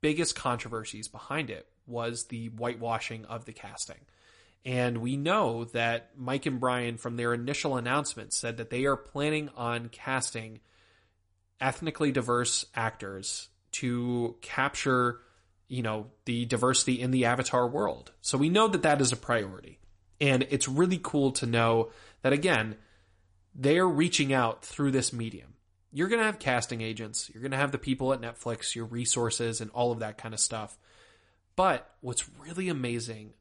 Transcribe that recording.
biggest controversies behind it was the whitewashing of the casting. And we know that Mike and Brian from their initial announcement said that they are planning on casting ethnically diverse actors to capture, you know, the diversity in the Avatar world. So we know that that is a priority. And it's really cool to know that again, they're reaching out through this medium you're going to have casting agents you're going to have the people at netflix your resources and all of that kind of stuff but what's really amazing